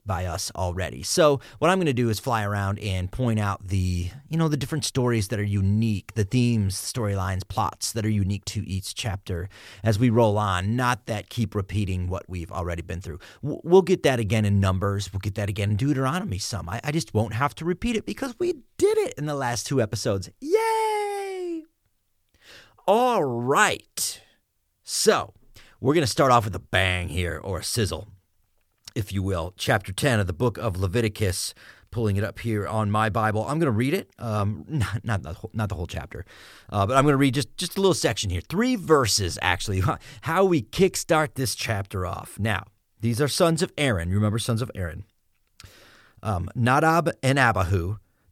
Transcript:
by us already so what i'm going to do is fly around and point out the you know the different stories that are unique the themes storylines plots that are unique to each chapter as we roll on not that keep repeating what we've already been through we'll get that again in numbers we'll get that again in deuteronomy some i just won't have to repeat it because we did it in the last two episodes yay all right so we're going to start off with a bang here, or a sizzle, if you will. Chapter 10 of the book of Leviticus, pulling it up here on my Bible. I'm going to read it, um, not, not, the whole, not the whole chapter, uh, but I'm going to read just, just a little section here. Three verses, actually, how we kickstart this chapter off. Now, these are sons of Aaron. remember sons of Aaron. Um, Nadab and Abihu,